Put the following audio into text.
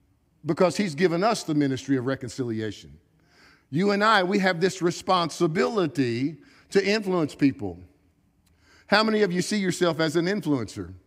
because he's given us the ministry of reconciliation. You and I we have this responsibility to influence people. How many of you see yourself as an influencer?